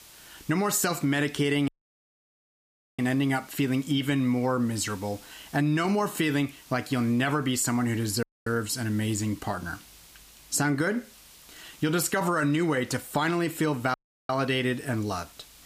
No more self-medicating and ending up feeling even more miserable. And no more feeling like you'll never be someone who deserves an amazing partner. Sound good? you'll discover a new way to finally feel validated and loved